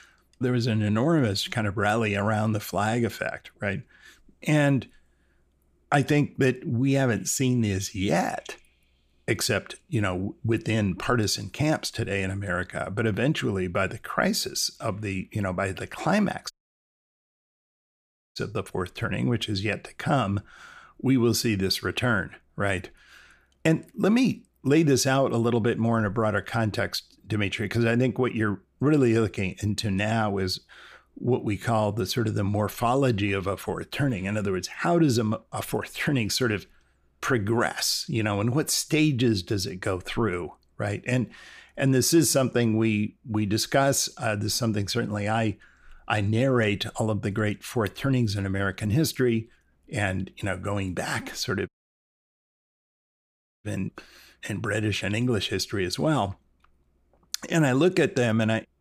there was an enormous kind of rally around the flag effect, right? And I think that we haven't seen this yet except, you know, within partisan camps today in America. But eventually, by the crisis of the, you know, by the climax of the fourth turning, which is yet to come, we will see this return, right? And let me lay this out a little bit more in a broader context, Dimitri, because I think what you're really looking into now is what we call the sort of the morphology of a fourth turning. In other words, how does a, a fourth turning sort of progress, you know, and what stages does it go through? Right. And and this is something we we discuss. Uh, this is something certainly I I narrate all of the great fourth turnings in American history and, you know, going back sort of in in British and English history as well. And I look at them and I,